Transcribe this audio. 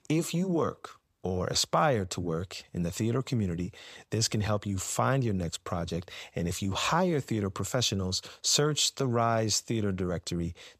If you work or aspire to work in the theater community. This can help you find your next project. And if you hire theater professionals, search the Rise Theater directory